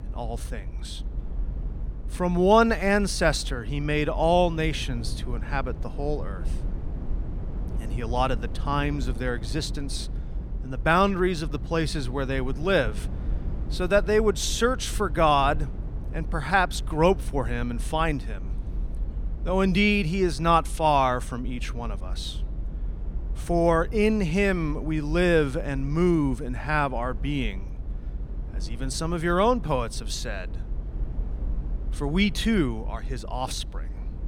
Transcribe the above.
and all things. From one ancestor, he made all nations to inhabit the whole earth. And he allotted the times of their existence and the boundaries of the places where they would live, so that they would search for God and perhaps grope for him and find him, though indeed he is not far from each one of us. For in him we live and move and have our being. As even some of your own poets have said, for we too are his offspring.